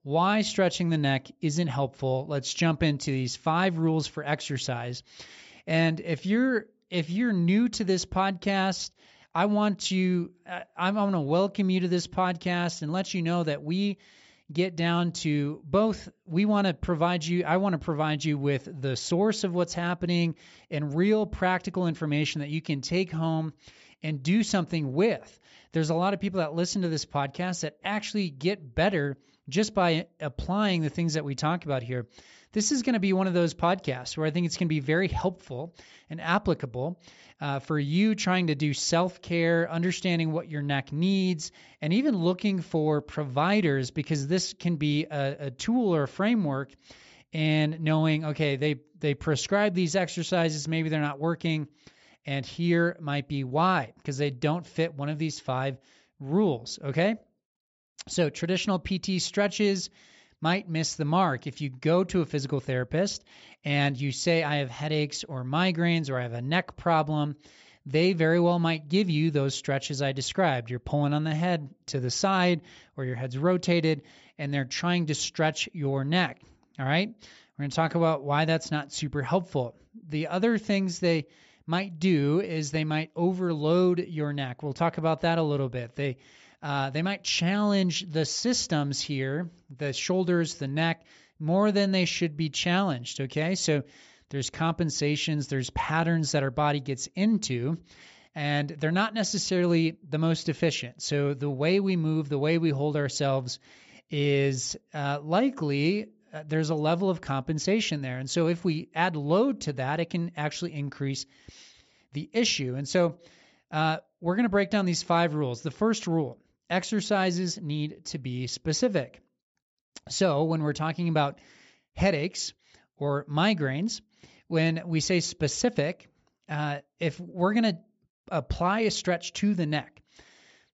why stretching the neck isn't helpful let's jump into these five rules for exercise and if you're if you're new to this podcast i want to uh, i'm to welcome you to this podcast and let you know that we Get down to both. We want to provide you, I want to provide you with the source of what's happening and real practical information that you can take home. And do something with. There's a lot of people that listen to this podcast that actually get better just by applying the things that we talk about here. This is going to be one of those podcasts where I think it's going to be very helpful and applicable uh, for you trying to do self care, understanding what your neck needs, and even looking for providers because this can be a, a tool or a framework. And knowing, okay, they they prescribe these exercises, maybe they're not working. And here might be why, because they don't fit one of these five rules. Okay. So traditional PT stretches might miss the mark. If you go to a physical therapist and you say, I have headaches or migraines or I have a neck problem, they very well might give you those stretches I described. You're pulling on the head to the side or your head's rotated and they're trying to stretch your neck. All right. We're going to talk about why that's not super helpful. The other things they, might do is they might overload your neck. We'll talk about that a little bit. They uh, they might challenge the systems here, the shoulders, the neck, more than they should be challenged. Okay, so there's compensations, there's patterns that our body gets into, and they're not necessarily the most efficient. So the way we move, the way we hold ourselves, is uh, likely. There's a level of compensation there. And so, if we add load to that, it can actually increase the issue. And so, uh, we're going to break down these five rules. The first rule exercises need to be specific. So, when we're talking about headaches or migraines, when we say specific, uh, if we're going to apply a stretch to the neck,